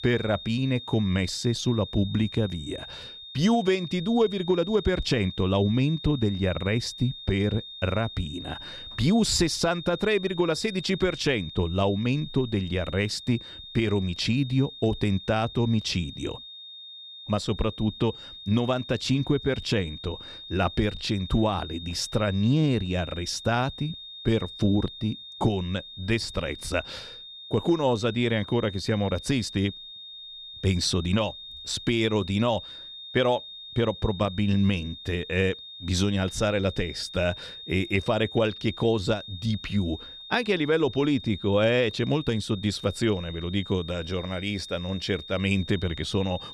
per rapine commesse sulla pubblica via. Più 22,2% l'aumento degli arresti per rapina. Più 63,16% l'aumento degli arresti per omicidio o tentato omicidio. Ma soprattutto 95% la percentuale di stranieri arrestati per furti con destrezza. Qualcuno osa dire ancora che siamo razzisti? Penso di no, spero di no. Però, però probabilmente eh, bisogna alzare la testa e, e fare qualche cosa di più. Anche a livello politico eh, c'è molta insoddisfazione, ve lo dico da giornalista, non certamente perché sono